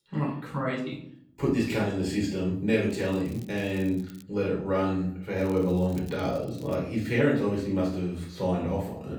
like crazy. Put this cunt in the system, never tell him and let it run for however long it does. Like his parents obviously must have signed off on it.